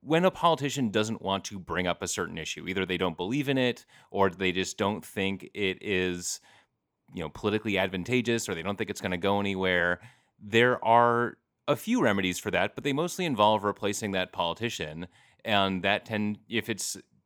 when a politician doesn't want to bring up a certain issue, either they don't believe in it or they just don't think it is, you know, politically advantageous, or they don't think it's going to go anywhere. There are a few remedies for that, but they mostly involve replacing that politician, and that tend, if it's